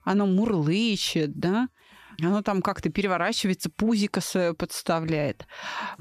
оно мурлычет, да, оно там как-то переворачивается, пузика свое подставляет.